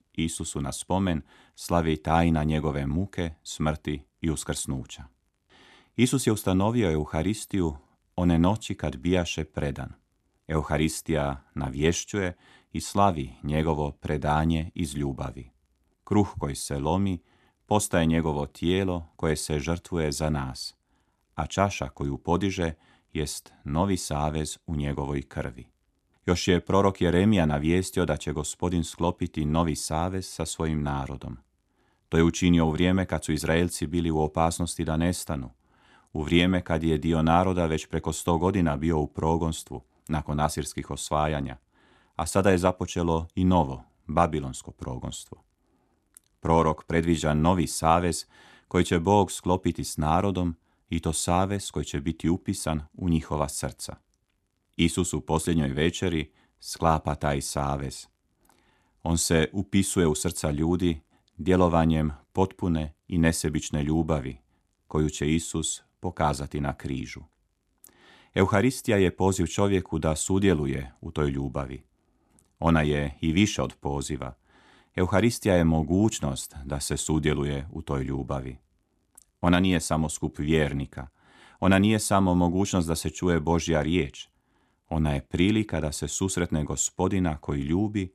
Isusu na spomen slavi tajna njegove muke, smrti i uskrsnuća. Isus je ustanovio Euharistiju one noći kad bijaše predan. Euharistija navješćuje i slavi njegovo predanje iz ljubavi. Kruh koji se lomi postaje njegovo tijelo koje se žrtvuje za nas, a čaša koju podiže jest novi savez u njegovoj krvi. Još je prorok Jeremija navijestio da će gospodin sklopiti novi savez sa svojim narodom. To je učinio u vrijeme kad su Izraelci bili u opasnosti da nestanu, u vrijeme kad je dio naroda već preko sto godina bio u progonstvu nakon asirskih osvajanja, a sada je započelo i novo, babilonsko progonstvo. Prorok predviđa novi savez koji će Bog sklopiti s narodom i to savez koji će biti upisan u njihova srca. Isus u posljednjoj večeri sklapa taj savez. On se upisuje u srca ljudi djelovanjem potpune i nesebične ljubavi, koju će Isus pokazati na križu. Euharistija je poziv čovjeku da sudjeluje u toj ljubavi. Ona je i više od poziva. Euharistija je mogućnost da se sudjeluje u toj ljubavi. Ona nije samo skup vjernika. Ona nije samo mogućnost da se čuje Božja riječ. Ona je prilika da se susretne gospodina koji ljubi